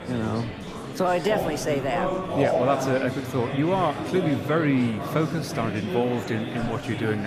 you know so i definitely say that yeah well that's a, a good thought you are clearly very focused and involved in, in what you're doing